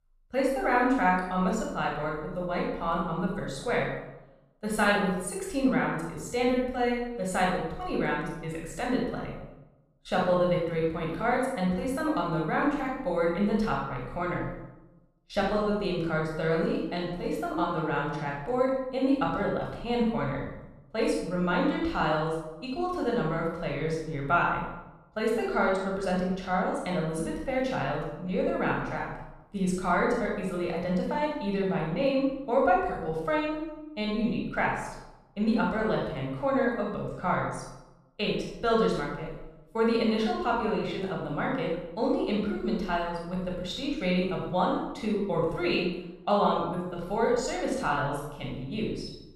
Place the round track on the supply board with the white pawn on the first square. The side with 16 rounds is standard play, the side with 20 rounds is extended play. Shuffle the victory point cards and place them on the round track board in the top right corner. Shuffle the theme cards thoroughly and place them on the round track board in the upper left hand corner. Place reminder tiles equal to the number of players nearby. Place the cards representing Charles and Elizabeth Fairchild near the round track. These cards are easily identified either by name or by purple frame and unique crest, in the upper left hand corner of both cards. 8. Builders Market. For the initial population of the market, only improvement tiles with the prestige rating of 1, 2, or 3, along with the four service tiles, can be used